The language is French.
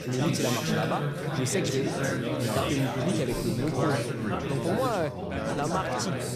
Le nid, il a marché là-bas. Je sais que je vais euh, taper mon public avec le bon produit. Donc pour moi, euh, la marque